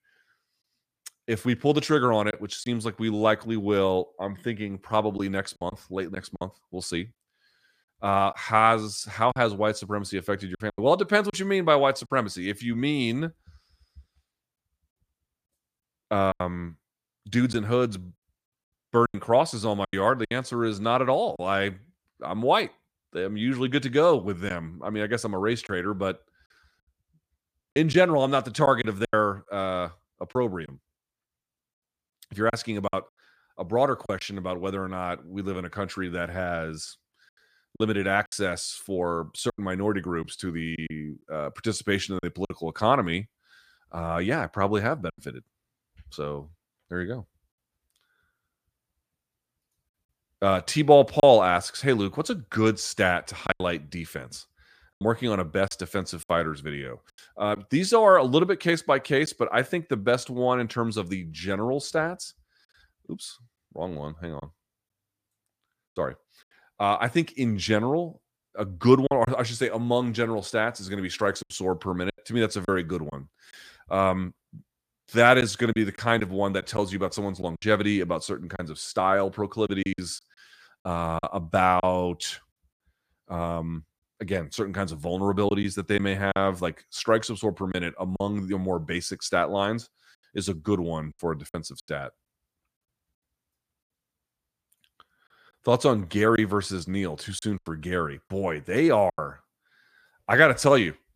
if we pull the trigger on it which seems like we likely will i'm thinking probably next month late next month we'll see uh, has how has white supremacy affected your family? Well, it depends what you mean by white supremacy. If you mean um, dudes in hoods burning crosses on my yard, the answer is not at all. I I'm white. I'm usually good to go with them. I mean, I guess I'm a race trader, but in general, I'm not the target of their uh, opprobrium. If you're asking about a broader question about whether or not we live in a country that has Limited access for certain minority groups to the uh, participation in the political economy. Uh, yeah, I probably have benefited. So there you go. Uh, T Ball Paul asks Hey, Luke, what's a good stat to highlight defense? I'm working on a best defensive fighters video. Uh, these are a little bit case by case, but I think the best one in terms of the general stats. Oops, wrong one. Hang on. Sorry. Uh, I think in general, a good one or I should say among general stats is going to be strikes absorb per minute. to me that's a very good one. Um, that is going to be the kind of one that tells you about someone's longevity, about certain kinds of style proclivities uh, about um, again certain kinds of vulnerabilities that they may have like strikes absorb per minute among the more basic stat lines is a good one for a defensive stat. Thoughts on Gary versus Neil? Too soon for Gary, boy. They are. I got to tell you,